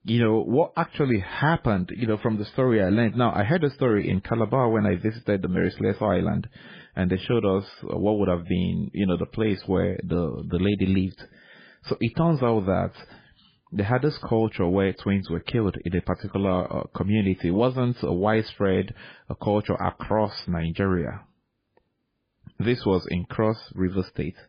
You know, what actually happened, you know, from the story I learned. Now, I heard a story in Calabar when I visited the Merisleis Island, and they showed us what would have been, you know, the place where the, the lady lived. So it turns out that they had this culture where twins were killed in a particular uh, community. It wasn't a widespread a culture across Nigeria. This was in Cross River State,